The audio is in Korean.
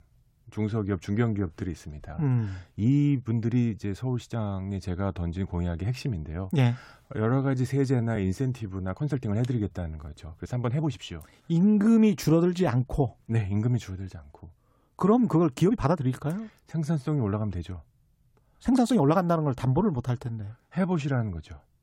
중소기업 중견기업들이 있습니다 음. 이분들이 이제 서울시장에 제가 던진 공약의 핵심인데요 네. 여러 가지 세제나 인센티브나 컨설팅을 해드리겠다는 거죠 그래서 한번 해보십시오 임금이 줄어들지 않고 네 임금이 줄어들지 않고 그럼 그걸 기업이 받아들일까요 생산성이 올라가면 되죠 생산성이 올라간다는 걸 담보를 못할 텐데 해보시라는 거죠.